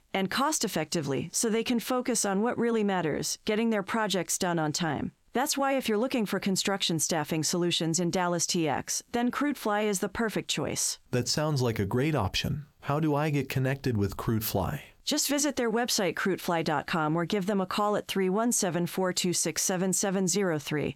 and cost effectively so they can focus on what really matters getting their projects done on time. That's why if you're looking for construction staffing solutions in Dallas TX, then Crewtfly is the perfect choice. That sounds like a great option. How do I get connected with Crewtfly? Just visit their website, crutefly.com, or give them a call at 317 426 7703,